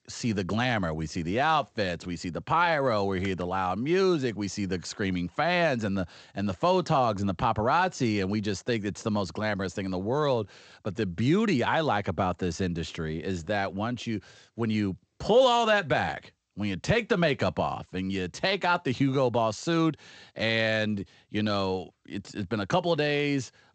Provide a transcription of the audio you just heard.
see the glamour, we see the outfits, we see the pyro, we hear the loud music, we see the screaming fans and the and the photogs and the paparazzi and we just think it's the most glamorous thing in the world. But the beauty I like about this industry is that once you when you pull all that back when you take the makeup off and you take out the Hugo Boss suit, and you know it's, it's been a couple of days